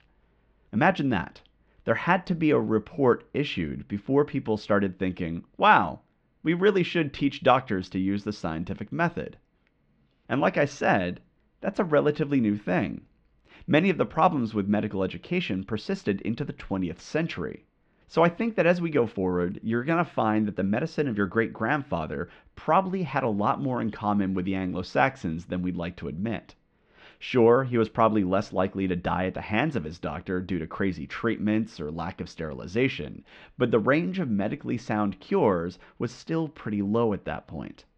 Imagine that. There had to be a report issued before people started thinking wow, we really should teach doctors to use the scientific method. And, like I said, that's a relatively new thing. Many of the problems with medical education persisted into the 20th century. So I think that as we go forward, you're going to find that the medicine of your great grandfather probably had a lot more in common with the Anglo Saxons than we'd like to admit. Sure, he was probably less likely to die at the hands of his doctor due to crazy treatments or lack of sterilization, but the range of medically sound cures was still pretty low at that point.